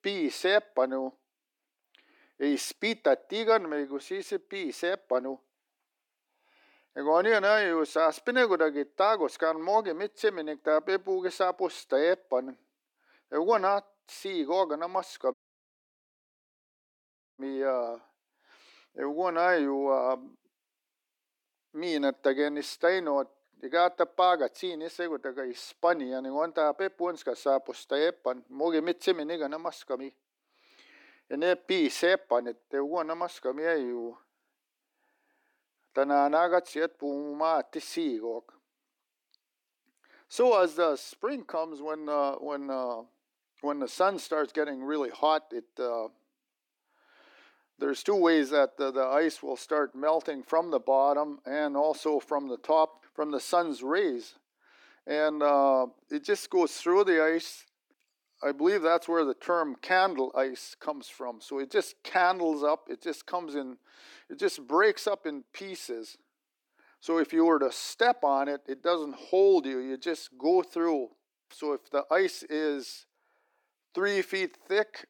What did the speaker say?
piisapanu . ei spida tiigan või kus siis piisapanu . ja kui on jõudnud USA-s , siis pole kuidagi taguski , on moogi , mitte mitte midagi , peab juba saabustaja pan- . ja kui nad siia kogu Moskvami ja , ja kui nad ju a... , miinatagi on siis teinud et...  ja kui ta pangad siin , siis ta käis spaniani , on ta peab unustama , kus ta jäi . ma ei tea , miks me nii kõva maski . ja siis jäi panid , kui kõva maski jäi . täna näen , et see jääb maha tõsi . nii , et kui lõpp tuleb , kui , kui sooja alustab , kui tuleb täiesti külm , siis There's two ways that the, the ice will start melting from the bottom and also from the top, from the sun's rays. And uh, it just goes through the ice. I believe that's where the term candle ice comes from. So it just candles up, it just comes in, it just breaks up in pieces. So if you were to step on it, it doesn't hold you, you just go through. So if the ice is Three feet thick,